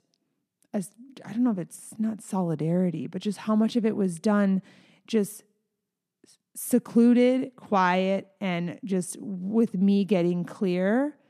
as, I don't know if it's not solidarity but just how much of it was done just secluded, quiet and just with me getting clear